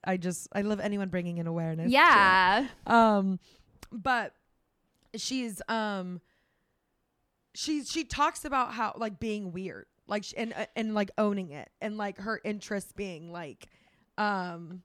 i just i love anyone bringing in awareness yeah sure. um but she's um she she talks about how like being weird like and and like owning it and like her interest being like um